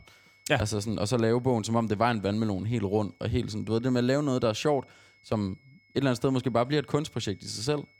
Ja. Altså sådan, og så lave bogen, som om det var en vandmelon, helt rundt og helt sådan, du ved, det med at lave noget der er sjovt, som et eller andet sted måske bare bliver et kunstprojekt i sig selv.